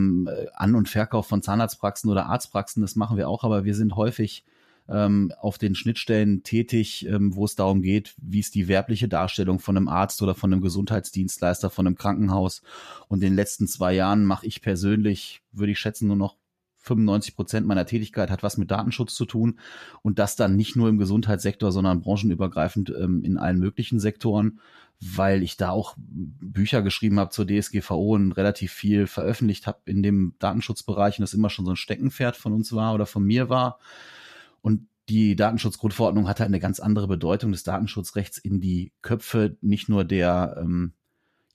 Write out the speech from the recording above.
An- und Verkauf von Zahnarztpraxen oder Arztpraxen, das machen wir auch, aber wir sind häufig auf den Schnittstellen tätig, wo es darum geht, wie ist die werbliche Darstellung von einem Arzt oder von einem Gesundheitsdienstleister, von einem Krankenhaus. Und in den letzten zwei Jahren mache ich persönlich, würde ich schätzen, nur noch 95 Prozent meiner Tätigkeit hat was mit Datenschutz zu tun. Und das dann nicht nur im Gesundheitssektor, sondern branchenübergreifend in allen möglichen Sektoren, weil ich da auch Bücher geschrieben habe zur DSGVO und relativ viel veröffentlicht habe in dem Datenschutzbereich und das immer schon so ein Steckenpferd von uns war oder von mir war. Und die Datenschutzgrundverordnung hat halt eine ganz andere Bedeutung des Datenschutzrechts in die Köpfe nicht nur der, ähm,